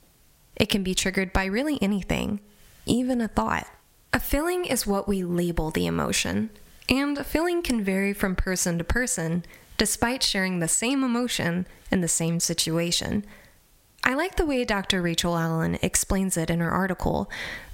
It can be triggered by really anything, even a thought. A feeling is what we label the emotion. And a feeling can vary from person to person despite sharing the same emotion in the same situation. I like the way Dr. Rachel Allen explains it in her article,